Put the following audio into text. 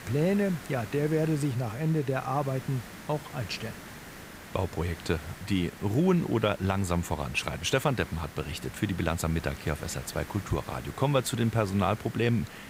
Pläne, ja, der werde sich nach Ende der Arbeiten auch einstellen. Auch Projekte, die Ruhen oder langsam voranschreiten. Stefan Deppen hat berichtet für die Bilanz am Mittag hier auf SR2 Kulturradio. Kommen wir zu den Personalproblemen